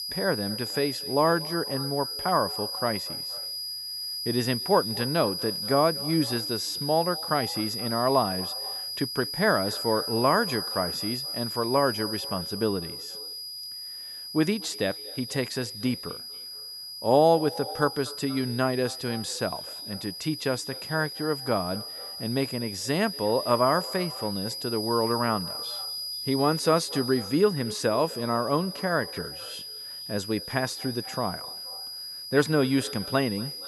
them to face larger and more powerful crises. It is important to note that God uses the smaller crises in our lives to prepare us for larger crises and for larger responsibilities. With each step, He takes us deeper, all with the purpose to unite us to Himself and to teach us the character of God. And make an example of our faithfulness to the world around us. He wants us to reveal Himself in our own characters as we pass through the trial. There's no use complaining.